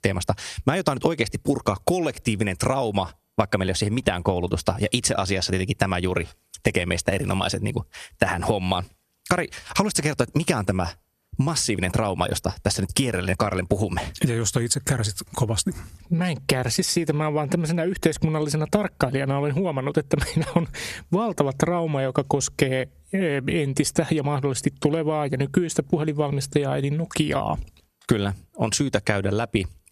teemasta. Mä aiotan nyt oikeasti purkaa kollektiivinen trauma, vaikka meillä ei ole siihen mitään koulutusta. Ja itse asiassa tietenkin tämä juuri tekee meistä erinomaiset niin kuin tähän hommaan. Kari, haluaisitko kertoa, että mikä on tämä massiivinen trauma, josta tässä nyt kierrellinen Karlin puhumme. Ja josta itse kärsit kovasti. Mä en kärsi siitä, mä vaan tämmöisenä yhteiskunnallisena tarkkailijana olen huomannut, että meillä on valtava trauma, joka koskee entistä ja mahdollisesti tulevaa ja nykyistä puhelinvalmistajaa eli Nokiaa. Kyllä, on syytä käydä läpi